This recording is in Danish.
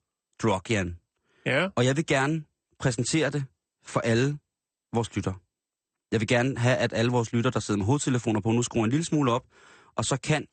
drug, Jan. Ja. Og jeg vil gerne præsentere det for alle vores lytter. Jeg vil gerne have, at alle vores lytter, der sidder med hovedtelefoner på, nu skruer en lille smule op. Og så kan